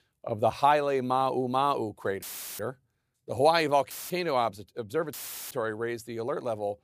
of the Halemaumau crater. The Hawaii Volcano Observatory raised the alert level